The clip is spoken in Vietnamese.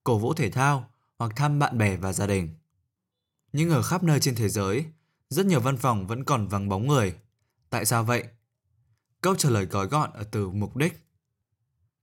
cổ vũ thể thao hoặc thăm bạn bè và gia đình. Nhưng ở khắp nơi trên thế giới, rất nhiều văn phòng vẫn còn vắng bóng người. Tại sao vậy? Câu trả lời gói gọn ở từ mục đích.